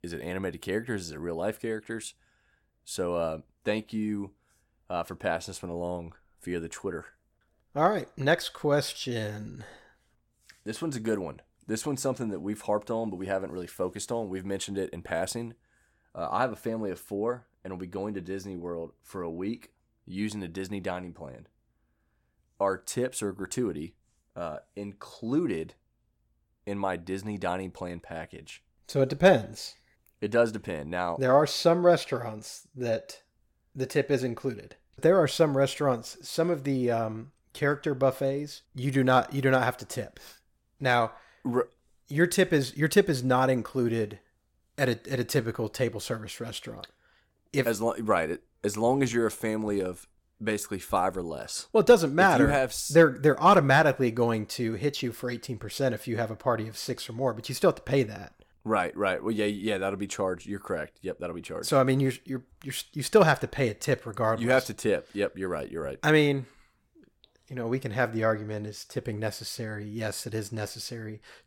is it animated characters is it real life characters? so uh, thank you uh, for passing this one along via the Twitter. All right next question this one's a good one. This one's something that we've harped on but we haven't really focused on we've mentioned it in passing. Uh, i have a family of four and will be going to disney world for a week using the disney dining plan Our tips are tips or gratuity uh, included in my disney dining plan package so it depends it does depend now there are some restaurants that the tip is included there are some restaurants some of the um, character buffets you do not you do not have to tip now re- your tip is your tip is not included at a, at a typical table service restaurant. If as long, right, it, as long as you're a family of basically 5 or less. Well, it doesn't matter. You have they're, they're automatically going to hit you for 18% if you have a party of 6 or more, but you still have to pay that. Right, right. Well, yeah, yeah, that'll be charged, you're correct. Yep, that'll be charged. So I mean, you you you still have to pay a tip regardless. You have to tip. Yep, you're right. You're right. I mean, you know, we can have the argument is tipping necessary? Yes, it is necessary.